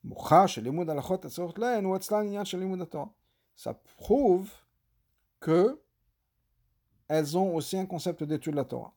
ça prouve que elles ont aussi un concept d'étude de la Torah.